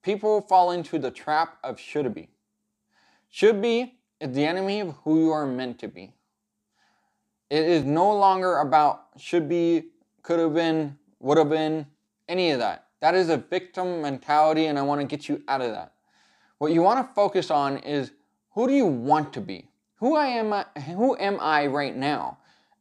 people fall into the trap of should be. Should be is the enemy of who you are meant to be. It is no longer about should be, could have been, would have been, any of that. That is a victim mentality, and I want to get you out of that. What you want to focus on is who do you want to be? Who, I am, who am I right now?